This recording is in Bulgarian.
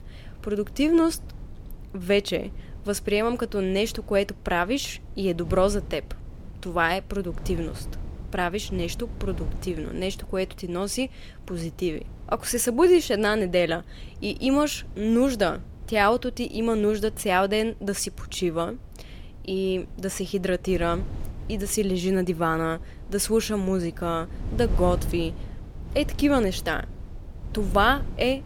Продуктивност вече възприемам като нещо, което правиш и е добро за теб. Това е продуктивност. Правиш нещо продуктивно, нещо, което ти носи позитиви. Ако се събудиш една неделя и имаш нужда, тялото ти има нужда цял ден да си почива и да се хидратира и да си лежи на дивана, да слуша музика, да готви е такива неща. Това е